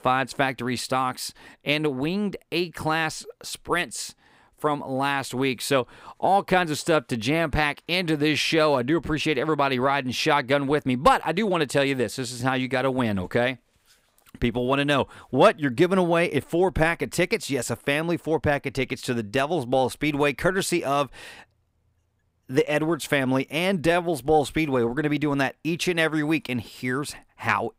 factory stocks, and winged A class sprints from last week. So, all kinds of stuff to jam pack into this show. I do appreciate everybody riding shotgun with me, but I do want to tell you this this is how you got to win, okay. People want to know what you're giving away a four pack of tickets. Yes, a family four pack of tickets to the Devil's Ball Speedway, courtesy of the Edwards family and Devil's Ball Speedway. We're going to be doing that each and every week, and here's how